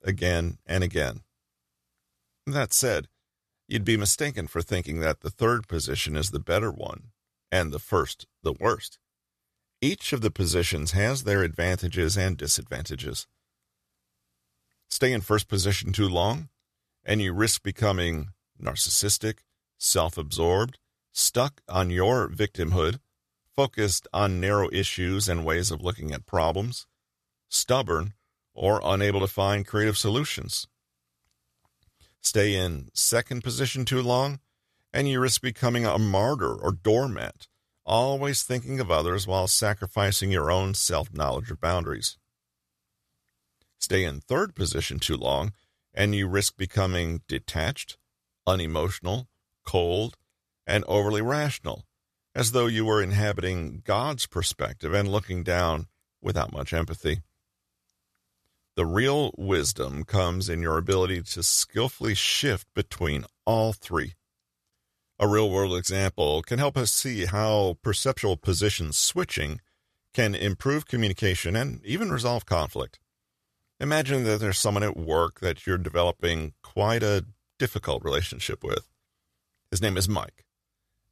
again and again. That said, you'd be mistaken for thinking that the third position is the better one and the first the worst. Each of the positions has their advantages and disadvantages. Stay in first position too long, and you risk becoming narcissistic, self absorbed, stuck on your victimhood, focused on narrow issues and ways of looking at problems. Stubborn, or unable to find creative solutions. Stay in second position too long, and you risk becoming a martyr or doormat, always thinking of others while sacrificing your own self knowledge or boundaries. Stay in third position too long, and you risk becoming detached, unemotional, cold, and overly rational, as though you were inhabiting God's perspective and looking down without much empathy. The real wisdom comes in your ability to skillfully shift between all three. A real world example can help us see how perceptual position switching can improve communication and even resolve conflict. Imagine that there's someone at work that you're developing quite a difficult relationship with. His name is Mike.